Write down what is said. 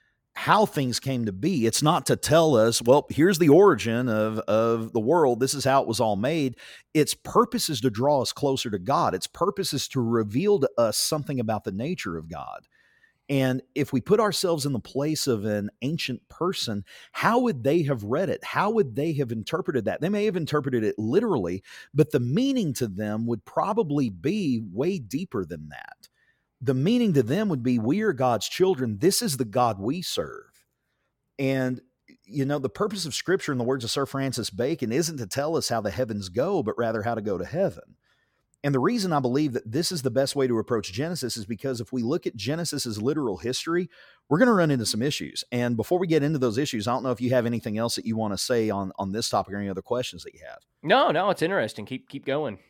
how things came to be. It's not to tell us, well, here's the origin of, of the world. This is how it was all made. Its purpose is to draw us closer to God. Its purpose is to reveal to us something about the nature of God. And if we put ourselves in the place of an ancient person, how would they have read it? How would they have interpreted that? They may have interpreted it literally, but the meaning to them would probably be way deeper than that. The meaning to them would be, we are God's children. This is the God we serve, and you know the purpose of Scripture, in the words of Sir Francis Bacon, isn't to tell us how the heavens go, but rather how to go to heaven. And the reason I believe that this is the best way to approach Genesis is because if we look at Genesis literal history, we're going to run into some issues. And before we get into those issues, I don't know if you have anything else that you want to say on on this topic or any other questions that you have. No, no, it's interesting. Keep keep going.